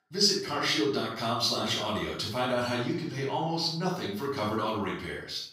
Visit carshield.com/audio to find out how you could pay almost nothing for covered auto repairs.